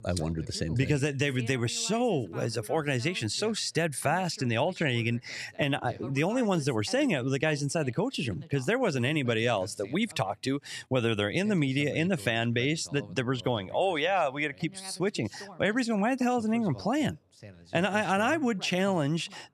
I wondered the same thing. Because they they were, they were so as an organization so steadfast in the alternating and and I, the only ones that were saying it were the guys inside the coaches room because there wasn't anybody else that we've talked to whether they're in the media in the fan base that there was going oh yeah we got to keep switching every reason why the hell is not Ingram playing. And I and I would challenge